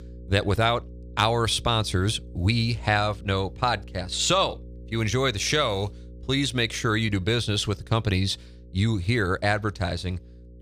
that without our sponsors, we have no podcast. So if you enjoy the show, please make sure you do business with the companies you hear advertising